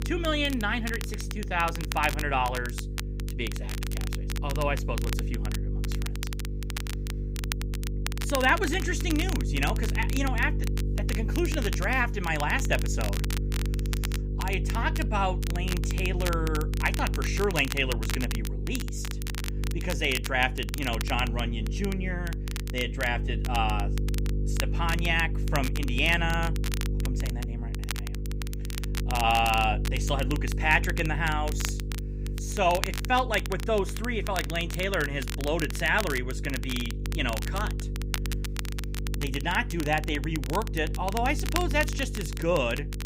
$2,962,500 to be exact of cap space. Although I suppose what's a few hundred amongst friends. So that was interesting news, you know, because, you know, at the, at the conclusion of the draft in my last episode, I had talked about Lane Taylor. I thought for sure Lane Taylor was going to be released because they had drafted, you know, John Runyon Jr. They had drafted uh Stepaniak from Indiana. Hope I'm saying that name right. I think I am. Uh, they still had Lucas Patrick in the house so it felt like with those three it felt like Lane Taylor and his bloated salary was gonna be you know cut. They did not do that they reworked it although I suppose that's just as good